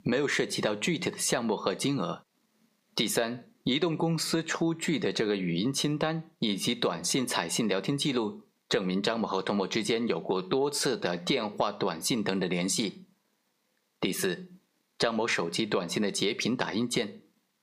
没有涉及到具体的项目和金额。第三，移动公司出具的这个语音清单以及短信、彩信聊天记录，证明张某和童某之间有过多次的电话、短信等的联系。第四，张某手机短信的截屏打印件